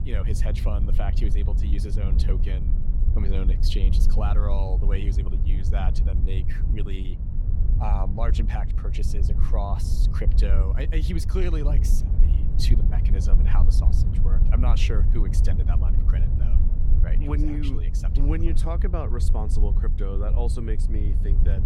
you know, his hedge fund, the fact he was able to use his own token. Exchange, his own exchange is collateral the way he was able to use that to then make really um, large impact purchases across crypto I, I, he was clearly like savvy to the mechanism and how the sausage worked i'm not sure who extended that line of credit though right when, he was you, actually when you talk about responsible crypto that also makes me think that